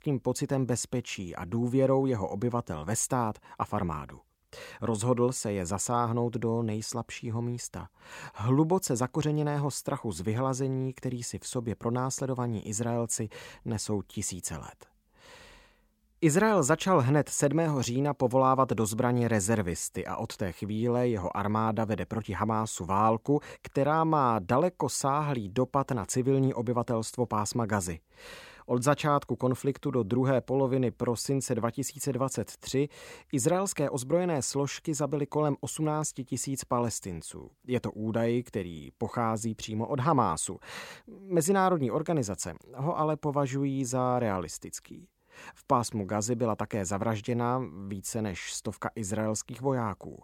pocitem bezpečí a důvěrou jeho obyvatel ve stát a farmádu. Rozhodl se je zasáhnout do nejslabšího místa. Hluboce zakořeněného strachu z vyhlazení, který si v sobě pro následovaní Izraelci nesou tisíce let. Izrael začal hned 7. října povolávat do zbraně rezervisty a od té chvíle jeho armáda vede proti Hamásu válku, která má daleko sáhlý dopad na civilní obyvatelstvo pásma Gazy. Od začátku konfliktu do druhé poloviny prosince 2023 izraelské ozbrojené složky zabily kolem 18 tisíc palestinců. Je to údaj, který pochází přímo od Hamásu. Mezinárodní organizace ho ale považují za realistický. V pásmu Gazy byla také zavražděna více než stovka izraelských vojáků.